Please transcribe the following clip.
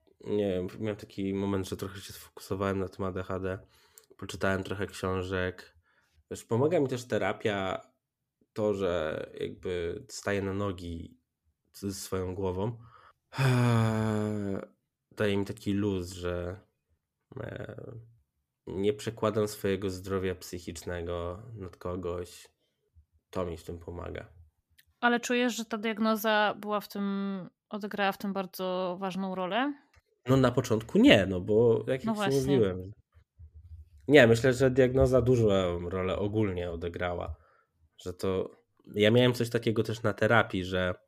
Nie wiem, miałem taki moment, że trochę się sfokusowałem na tym ADHD. Poczytałem trochę książek pomaga mi też terapia to, że jakby staję na nogi ze swoją głową. Daje mi taki luz, że nie przekładam swojego zdrowia psychicznego nad kogoś. To mi w tym pomaga. Ale czujesz, że ta diagnoza była w tym, odegrała w tym bardzo ważną rolę? No na początku nie, no bo jak no już mówiłem... Nie, myślę, że diagnoza dużą rolę ogólnie odegrała. Że to ja miałem coś takiego też na terapii, że